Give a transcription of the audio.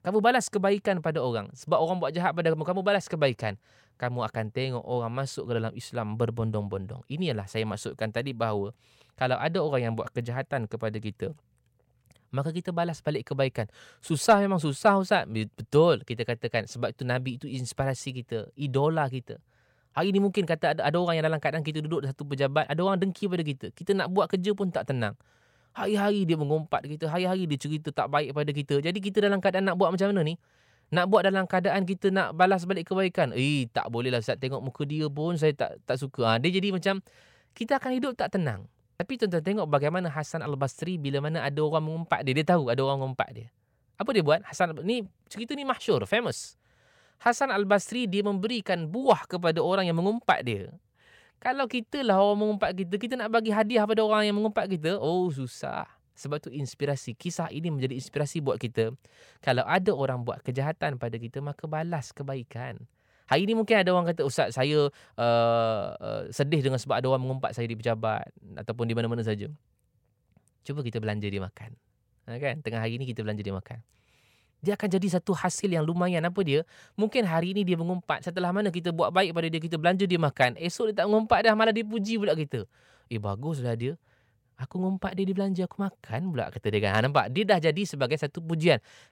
Kamu balas kebaikan pada orang. Sebab orang buat jahat pada kamu. Kamu balas kebaikan. Kamu akan tengok orang masuk ke dalam Islam berbondong-bondong. Ini adalah saya maksudkan tadi bahawa kalau ada orang yang buat kejahatan kepada kita, Maka kita balas balik kebaikan Susah memang susah Ustaz Betul kita katakan Sebab itu Nabi itu inspirasi kita Idola kita Hari ni mungkin kata ada, ada orang yang dalam keadaan kita duduk di satu pejabat. Ada orang dengki pada kita. Kita nak buat kerja pun tak tenang. Hari-hari dia mengumpat kita. Hari-hari dia cerita tak baik pada kita. Jadi kita dalam keadaan nak buat macam mana ni? Nak buat dalam keadaan kita nak balas balik kebaikan. Eh tak boleh lah. Saya tengok muka dia pun saya tak tak suka. Ha, dia jadi macam kita akan hidup tak tenang. Tapi tuan-tuan tengok bagaimana Hasan Al-Basri bila mana ada orang mengumpat dia. Dia tahu ada orang mengumpat dia. Apa dia buat? Hasan Ni cerita ni mahsyur. Famous. Hasan Al-Basri dia memberikan buah kepada orang yang mengumpat dia. Kalau kita lah orang mengumpat kita, kita nak bagi hadiah pada orang yang mengumpat kita, oh susah. Sebab tu inspirasi. Kisah ini menjadi inspirasi buat kita. Kalau ada orang buat kejahatan pada kita, maka balas kebaikan. Hari ini mungkin ada orang kata, Ustaz saya uh, uh, sedih dengan sebab ada orang mengumpat saya di pejabat ataupun di mana-mana saja. Cuba kita belanja dia makan. Ha, kan? Okay? Tengah hari ini kita belanja dia makan. Dia akan jadi satu hasil yang lumayan, apa dia? Mungkin hari ini dia mengumpat, setelah mana kita buat baik pada dia, kita belanja dia makan. Esok dia tak mengumpat dah, malah dia puji pula kita. Eh, baguslah dia. Aku mengumpat dia, dia belanja, aku makan pula kata dia kan. Ah, nampak, dia dah jadi sebagai satu pujian.